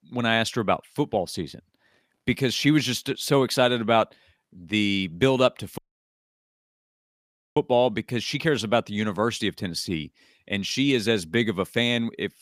when i asked her about football season because she was just so excited about the build up to football because she cares about the university of tennessee and she is as big of a fan if